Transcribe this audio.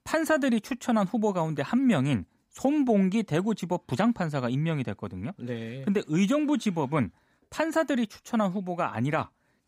판사들이 추천한 후보 가운데 한 명인 손봉기 대구 지법 부장판사가 임명이 됐거든요. 네. 그런데 의정부 지법은 판사들이 추천한 후보가 아니라